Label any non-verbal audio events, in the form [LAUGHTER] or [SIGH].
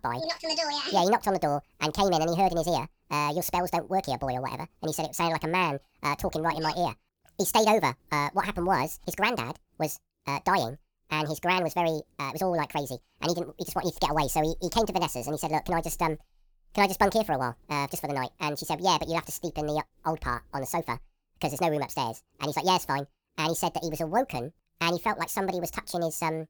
by. He knocked on the door, yeah. Yeah, he knocked on the door and came in and he heard in his ear, uh, your spells don't work here, boy, or whatever. And he said it, it sounded like a man uh, talking right in my [LAUGHS] ear. He stayed over. Uh, what happened was his granddad was uh, dying, and his gran was very—it uh, was all like crazy—and he didn't—he just wanted he to get away, so he he came to Vanessa's and he said, "Look, can I just um, can I just bunk here for a while, uh, just for the night?" And she said, "Yeah, but you'll have to sleep in the old part on the sofa because there's no room upstairs." And he's like, yes, yeah, it's fine." And he said that he was awoken. And he felt like somebody was touching his, um,